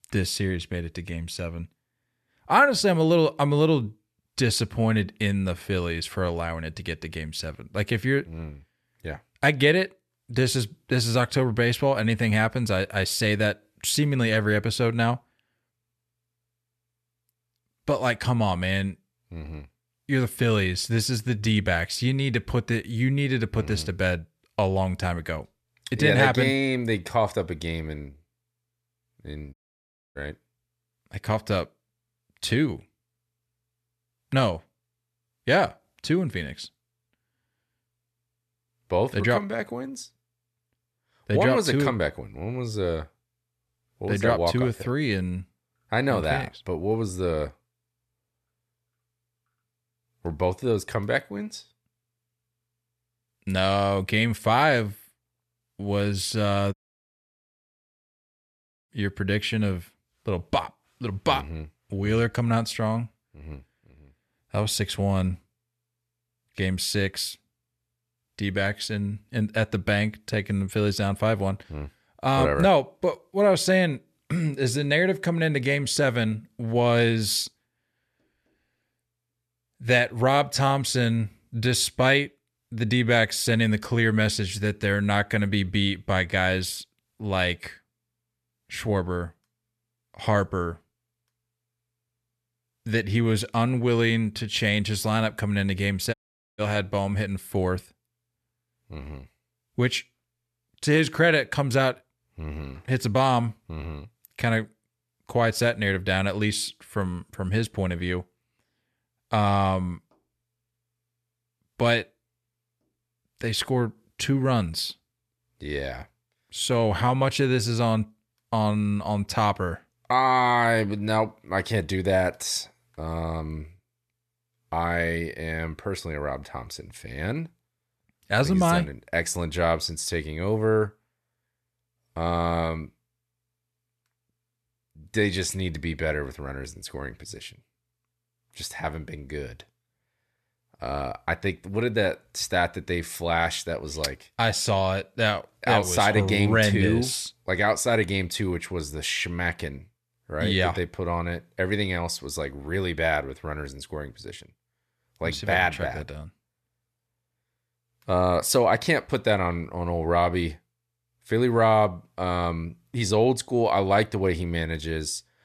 this series made it to game seven honestly i'm a little i'm a little disappointed in the phillies for allowing it to get to game seven like if you're mm. yeah i get it this is this is october baseball anything happens i, I say that seemingly every episode now but like come on man mm-hmm you're the Phillies. This is the D backs. You need to put the, you needed to put mm-hmm. this to bed a long time ago. It didn't yeah, happen. Game, they coughed up a game in in right? They coughed up two. No. Yeah, two in Phoenix. Both they were dropped, comeback wins? They One was two a comeback of, win. One was a they was dropped two or three and I know in that. Phoenix. But what was the were both of those comeback wins no game five was uh your prediction of little bop little bop mm-hmm. wheeler coming out strong mm-hmm. Mm-hmm. that was six one game six D-backs in and at the bank taking the phillies down five one mm. um, no but what i was saying is the narrative coming into game seven was that Rob Thompson, despite the D backs sending the clear message that they're not going to be beat by guys like Schwarber, Harper, that he was unwilling to change his lineup coming into game seven. still had Bohm hitting fourth, mm-hmm. which to his credit comes out, mm-hmm. hits a bomb, mm-hmm. kind of quiets that narrative down, at least from from his point of view um but they scored two runs yeah so how much of this is on on on topper i no i can't do that um i am personally a rob thompson fan as a mine an excellent job since taking over um they just need to be better with runners in scoring position just haven't been good. uh I think what did that stat that they flashed that was like I saw it that, that outside of game two, like outside of game two, which was the schmackin, right? Yeah, that they put on it. Everything else was like really bad with runners in scoring position, like bad, track bad. That down. Uh, so I can't put that on on old Robbie, Philly Rob. Um, he's old school. I like the way he manages.